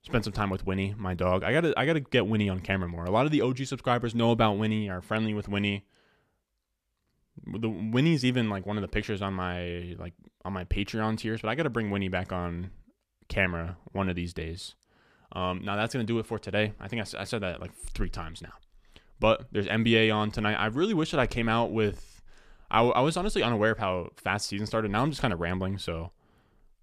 spend some time with winnie my dog i gotta i gotta get winnie on camera more a lot of the og subscribers know about winnie are friendly with winnie the winnie's even like one of the pictures on my like on my patreon tiers but i gotta bring winnie back on camera one of these days um, now that's gonna do it for today. I think I, I said that like three times now, but there's NBA on tonight. I really wish that I came out with. I, I was honestly unaware of how fast the season started. Now I'm just kind of rambling, so uh,